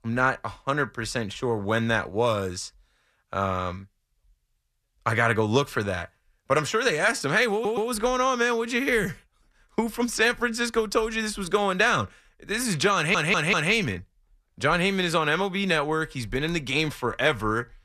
I'm not a hundred percent sure when that was. Um, I gotta go look for that. But I'm sure they asked him, hey, what was going on, man? What'd you hear? Who from San Francisco told you this was going down? This is John Heyman. John Heyman is on MOB Network, he's been in the game forever.